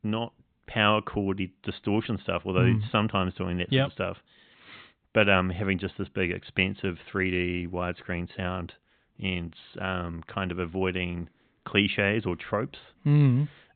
not power chord distortion stuff, although mm. he's sometimes doing that yep. sort of stuff, but um, having just this big, expensive 3D widescreen sound and um, kind of avoiding cliches or tropes, mm.